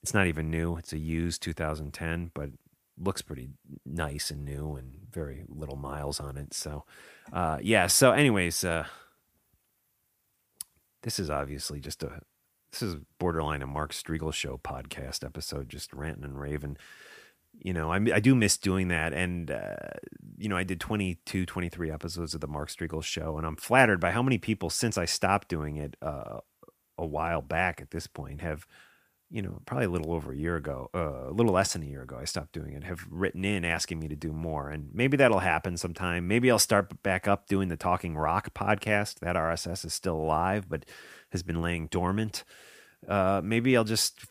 It's not even new. It's a used 2010, but looks pretty nice and new and very little miles on it. So uh yeah, so anyways, uh This is obviously just a, this is borderline a Mark Striegel show podcast episode, just ranting and raving. You know, I I do miss doing that. And, uh, you know, I did 22, 23 episodes of the Mark Striegel show. And I'm flattered by how many people since I stopped doing it uh, a while back at this point have you know probably a little over a year ago uh, a little less than a year ago i stopped doing it have written in asking me to do more and maybe that'll happen sometime maybe i'll start back up doing the talking rock podcast that rss is still alive but has been laying dormant uh, maybe i'll just